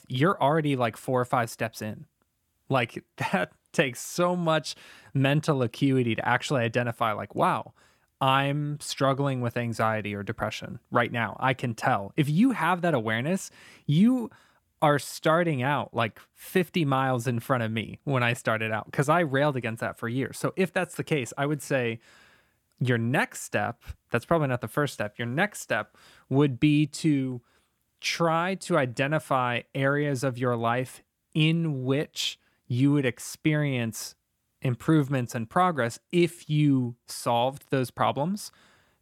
you're already like four or five steps in like that takes so much mental acuity to actually identify like wow I'm struggling with anxiety or depression right now. I can tell. If you have that awareness, you are starting out like 50 miles in front of me when I started out, because I railed against that for years. So, if that's the case, I would say your next step, that's probably not the first step, your next step would be to try to identify areas of your life in which you would experience improvements and progress if you solved those problems